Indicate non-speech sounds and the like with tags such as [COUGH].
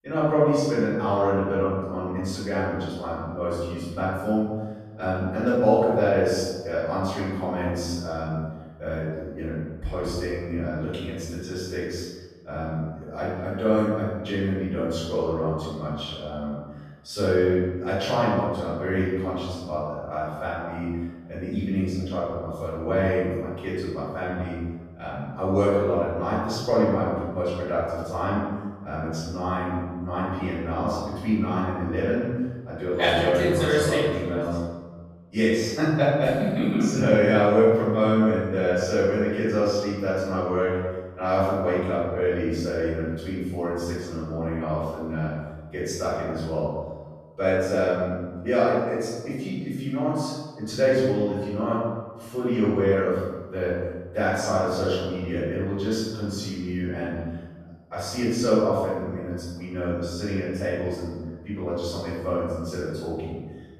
you know i probably spend an hour and a bit on, on instagram which is my most used platform um, and the bulk of that is uh, answering comments um, uh, you know posting uh, looking at statistics um i i don't i genuinely don't scroll around too much um so i try not to i'm very conscious about that i have family in the evenings i try to put my phone away with my kids with my family um, i work a lot at night this is probably my pr- most productive time um, it's 9 9 p.m now so between 9 and 11 i do a lot After of work, kids are asleep. A lot of emails yes [LAUGHS] so yeah, i work from home and uh, so when the kids are asleep that's when i work and i often wake up early so you know between four and six in the morning i often uh, get stuck in as well but um, yeah I, it's if you if you're not in today's world if you're not fully aware of the that side of social media it will just consume you and i see it so often i mean it's we know that sitting at tables and people are just on their phones instead of talking